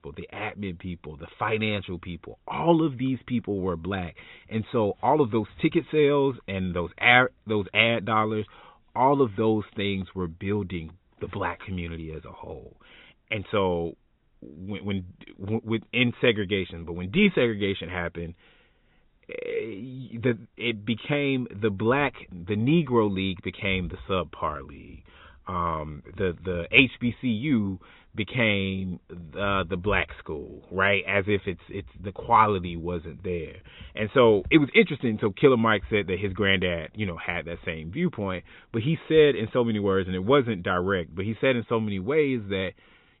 the admin people the financial people all of these people were black and so all of those ticket sales and those ad, those ad dollars all of those things were building the black community as a whole and so when when with in segregation but when desegregation happened the it became the black the Negro League became the subpar league, um the the HBCU became the the black school right as if it's it's the quality wasn't there and so it was interesting so Killer Mike said that his granddad you know had that same viewpoint but he said in so many words and it wasn't direct but he said in so many ways that